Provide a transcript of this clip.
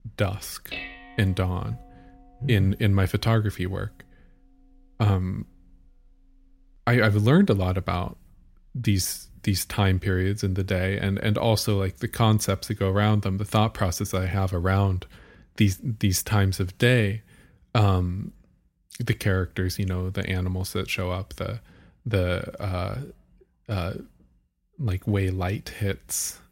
dusk and dawn mm-hmm. in in my photography work. Um, I, I've learned a lot about these these time periods in the day, and, and also like the concepts that go around them, the thought process I have around these these times of day, um, the characters, you know, the animals that show up, the the uh, uh, like way light hits